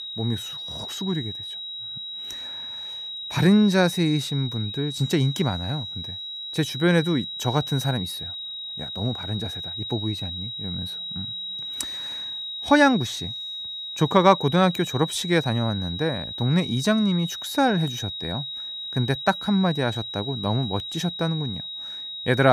몸이 쑥 수그리게 되죠. 바른 자세이신 분들 진짜 인기 많아요. 근데 제 주변에도 저 같은 사람 있어요. 야 너무 바른 자세다. 이뻐 보이지 않니? 이러면서 허양구 씨 조카가 고등학교 졸업식에 다녀왔는데 동네 이장님이 축사를 해주셨대요. 근데 딱한 마디 하셨다고 너무 멋지셨다는군요.